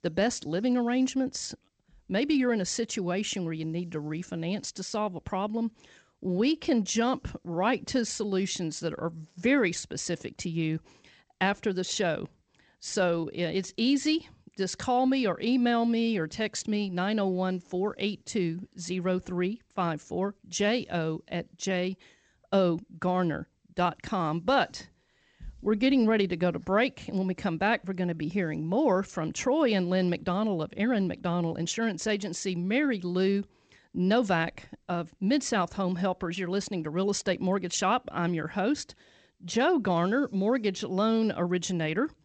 the best living arrangements? Maybe you're in a situation where you need to refinance to solve a problem. We can jump right to solutions that are very specific to you after the show. So, it's easy. Just call me or email me or text me 901-482-0354 J O at jogarner.com. But we're getting ready to go to break. And when we come back, we're going to be hearing more from Troy and Lynn McDonald of Aaron McDonald Insurance Agency, Mary Lou Novak of Mid South Home Helpers. You're listening to Real Estate Mortgage Shop. I'm your host, Joe Garner, Mortgage Loan Originator